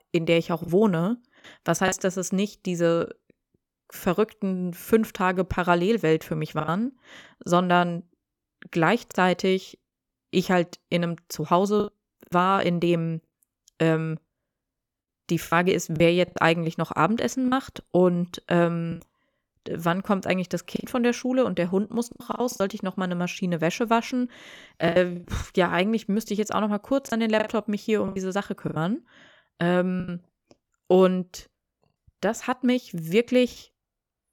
in der ich auch wohne. Was heißt, dass es nicht diese verrückten fünf Tage Parallelwelt für mich waren, sondern gleichzeitig ich halt in einem Zuhause war, in dem ähm, die Frage ist, wer jetzt eigentlich noch Abendessen macht und ähm, Wann kommt eigentlich das Kind von der Schule und der Hund muss noch raus? Sollte ich noch mal eine Maschine Wäsche waschen? Ähm, ja, eigentlich müsste ich jetzt auch noch mal kurz an den Laptop mich hier um diese Sache kümmern. Ähm, und das hat mich wirklich